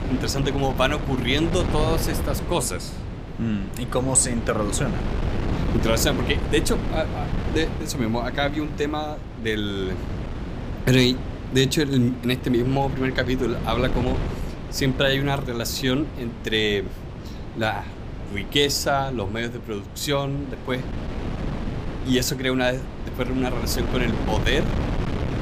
interesante cómo van ocurriendo todas estas cosas. Hmm. Y cómo se interrelacionan. Interrelacionan, porque de hecho, ah, ah, de, de eso mismo, acá había un tema del. De hecho, el, en este mismo primer capítulo habla cómo siempre hay una relación entre la riqueza, los medios de producción, después. Y eso crea una, después una relación con el poder